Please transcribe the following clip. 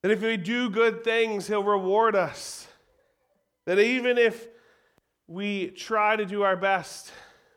That if we do good things, He'll reward us. That even if we try to do our best,